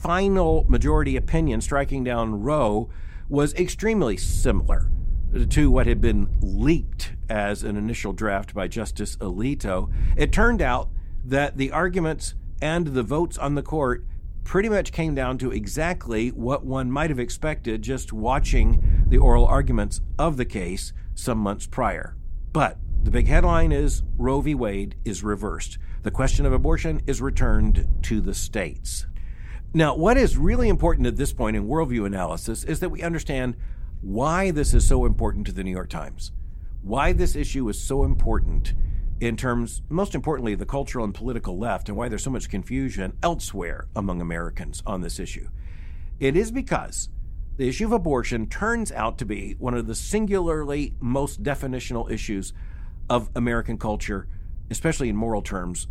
majority opinion striking down Roe was extremely similar to what had been leaked as an initial draft by Justice Alito. It turned out that the arguments and the votes on the court. Pretty much came down to exactly what one might have expected just watching the oral arguments of the case some months prior. But the big headline is Roe v. Wade is reversed. The question of abortion is returned to the states. Now, what is really important at this point in worldview analysis is that we understand why this is so important to the New York Times, why this issue is so important in terms most importantly the cultural and political left and why there's so much confusion elsewhere among Americans on this issue it is because the issue of abortion turns out to be one of the singularly most definitional issues of American culture especially in moral terms